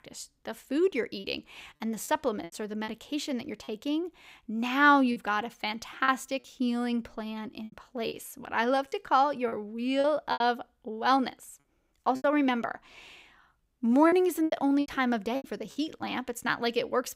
the food you're eating, and the supplements or the medication that you're taking, now you've got a fantastic healing plan in place. What I love to call your wheel of wellness. Also, remember, morning isn't the only time of day for the heat lamp it's not like it works